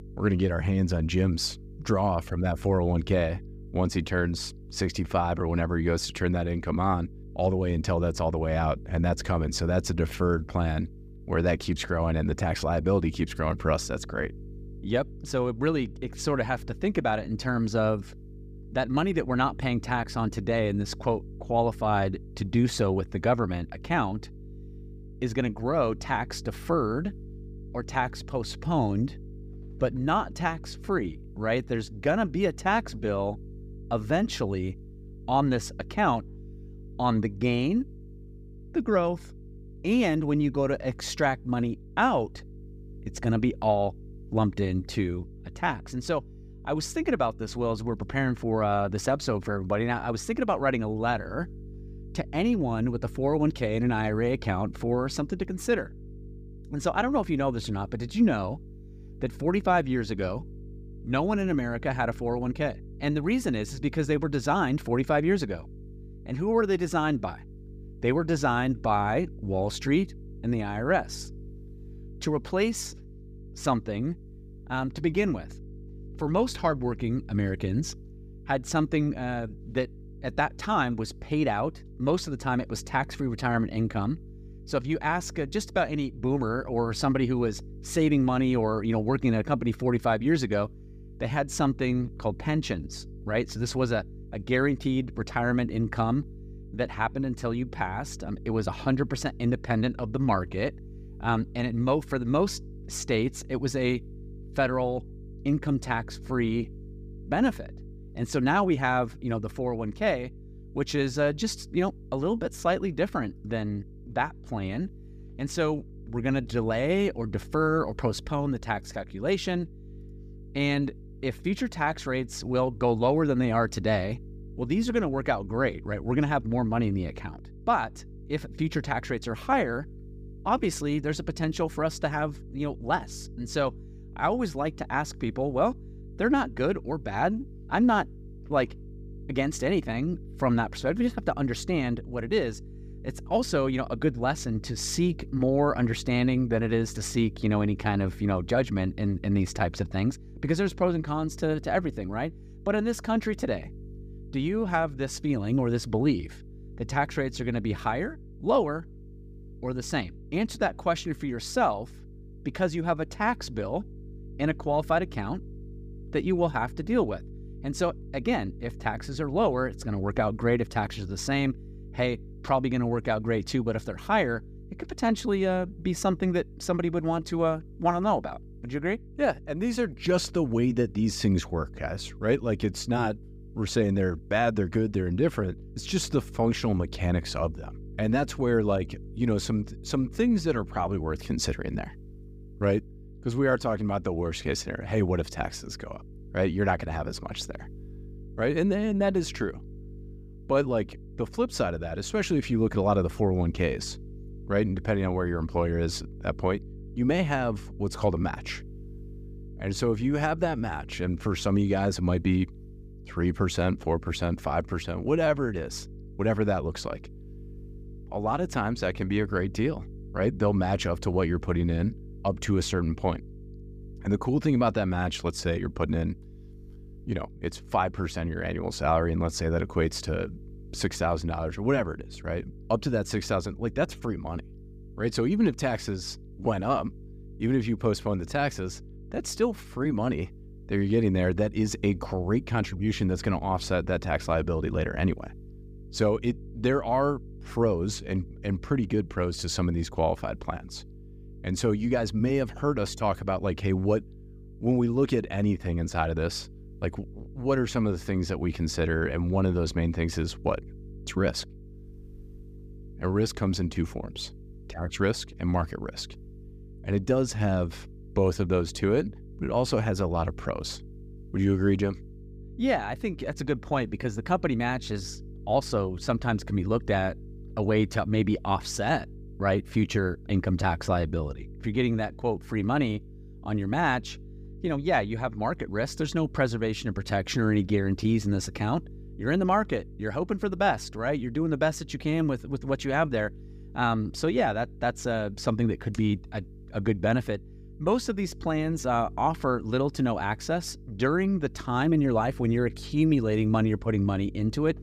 we're going to get our hands on Jim's draw from that 401k once he turns 65 or whenever he goes to turn that income on, all the way until that's all the way out. And that's coming. So that's a deferred plan where that keeps growing and the tax liability keeps growing for us. That's great. Yep. So it really it sort of have to think about it in terms of that money that we're not paying tax on today and this quote qualified to do so with the government account is going to grow tax deferred or tax postponed, but not tax free, right? There's gonna be a tax bill eventually on this account, on the gain, the growth, and when you go to extract money out, it's gonna be all. Lumped into a tax, and so I was thinking about this. Will, as we we're preparing for uh, this episode for everybody, now I was thinking about writing a letter to anyone with a four hundred one k and an IRA account for something to consider. And so I don't know if you know this or not, but did you know that forty five years ago, no one in America had a four hundred one k, and the reason is is because they were designed forty five years ago. And who were they designed by? They were designed by Wall Street and the IRS to replace. Something um, to begin with, for most hardworking Americans, had something uh, that at that time was paid out. Most of the time, it was tax-free retirement income. So, if you ask uh, just about any Boomer or somebody who was saving money or you know working at a company forty-five years ago, they had something called pensions, right? So, this was a, a guaranteed retirement income that happened until you passed. Um, it was a hundred percent independent of the market, um, and it mo for the most states it was a federal income tax free benefit. And so now we have, you know, the 401k which is uh, just, you know, a little bit slightly different than that plan. And so we're going to delay or defer or postpone the tax calculation and if future tax rates will go lower than they are today, well these are going to work out great, right? We're going to have more money in the account. But if future tax rates are higher, Obviously there's a potential for us to have, you know, less. And so I always like to ask people, well, they're not good or bad. I'm not like against anything from that perspective. We just have to understand what it is. It's also, you know, a good lesson to seek more understanding than it is to seek, you know, any kind of you know judgment in, in these types of things, because there's pros and cons to, to everything, right? But in this country today, do you have this feeling or this belief that tax rates are going to be higher, lower? Or the same. Answer that question for yourself, because you have a tax bill in a qualified account that you will have to deal with. And so, again, if taxes are lower, it's going to work out great. If taxes are the same, hey, probably going to work out great too. But if they're higher, it could potentially uh, be something that somebody would want to uh, want to know about. Would you agree? Yeah. And these are just the way that these things work, guys. Right? Like it's not we're saying they're bad, they're good, they're indifferent. It's just the functional mechanics of them. And that's where, like, you know, some, some things that are probably worth considering there, right? Because we are talking about the worst case scenario. Hey, what if taxes go up, right? You're not going to have as much there, right? And, then, and that is true. But like the flip side of that, especially if you look at a lot of the 401ks, right? And depending on where your employer is at that point, you may have what's called a match. And so if you have that match, and for some of you guys, it might be 3%, 4%, 5%, whatever it is, whatever that looks like. A lot of times that can be a great deal, right? They'll match up to what you're putting in up to a certain point. And the cool thing about that match, let's say you're putting in, you know, it's five percent of your annual salary. And let's say that equates to six thousand dollars or whatever it is, right? Up to that six thousand, like that's free money, right? So even if taxes went up, even if you postpone the taxes, that's still free money that you're getting there. That is a great contribution that's going to offset that tax liability later anyway. So it there are Pros and and pretty good pros to some of these qualified plans. And so, you guys may have heard us talk about, like, hey, what, when we look at anything inside of this, like, what are some of the things that we consider? And one of those main things is what? It's risk. And risk comes in two forms, tax risk and market risk. And it does have both of those to it, but it also has a lot of pros. Would you agree, Jim? Yeah, I think that's a good point because the company matches also sometimes can be looked at a way to maybe offset right future income tax liability if you're getting that quote free money on your match you know yeah you have market risk there's no preservation and protection or any guarantees in this account you're in the market you're hoping for the best right you're doing the best that you can with, with what you have there um, so yeah that that's uh, something that could be a, a good benefit most of these plans uh, offer little to no access during the time in your life when you're accumulating money or putting money into it